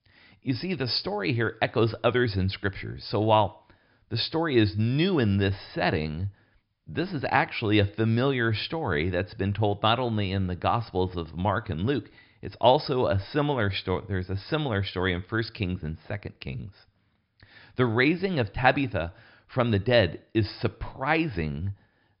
You see, the story here echoes others in Scripture. So while the story is new in this setting, this is actually a familiar story that's been told not only in the Gospels of Mark and Luke. It's also a similar story there's a similar story in 1 Kings and 2 Kings. The raising of Tabitha from the dead is surprising